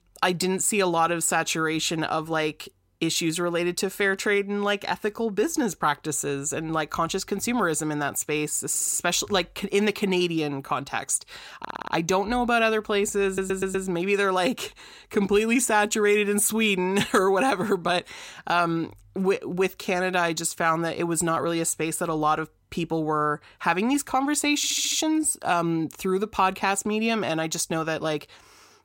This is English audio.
i didn't see a lot of saturation of like Issues related to fair trade and like ethical business practices and like conscious consumerism in that space, especially like in the Canadian context. I don't know about other places. Maybe they're like completely saturated in Sweden or whatever. But um, w- with Canada, I just found that it was not really a space that a lot of people were having these conversations um, through the podcast medium. And I just know that like,